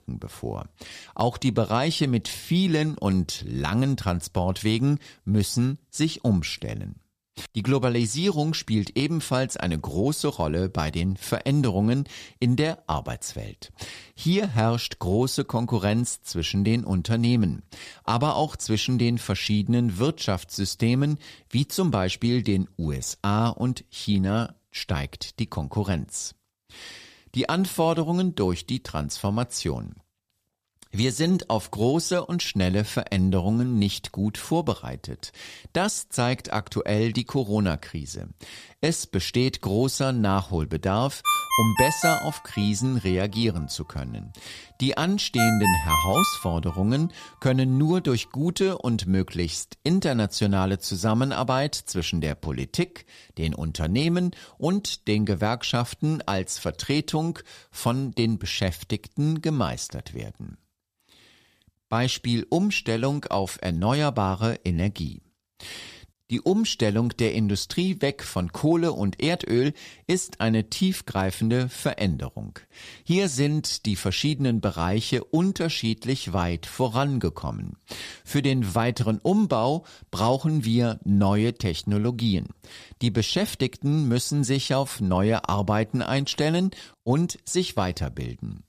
bevor. Auch die Bereiche mit vielen und langen Transportwegen müssen sich umstellen. Die Globalisierung spielt ebenfalls eine große Rolle bei den Veränderungen in der Arbeitswelt. Hier herrscht große Konkurrenz zwischen den Unternehmen, aber auch zwischen den verschiedenen Wirtschaftssystemen, wie zum Beispiel den USA und China, steigt die Konkurrenz. Die Anforderungen durch die Transformation. Wir sind auf große und schnelle Veränderungen nicht gut vorbereitet. Das zeigt aktuell die Corona-Krise. Es besteht großer Nachholbedarf, um besser auf Krisen reagieren zu können. Die anstehenden Herausforderungen können nur durch gute und möglichst internationale Zusammenarbeit zwischen der Politik, den Unternehmen und den Gewerkschaften als Vertretung von den Beschäftigten gemeistert werden. Beispiel Umstellung auf erneuerbare Energie. Die Umstellung der Industrie weg von Kohle und Erdöl ist eine tiefgreifende Veränderung. Hier sind die verschiedenen Bereiche unterschiedlich weit vorangekommen. Für den weiteren Umbau brauchen wir neue Technologien. Die Beschäftigten müssen sich auf neue Arbeiten einstellen und sich weiterbilden.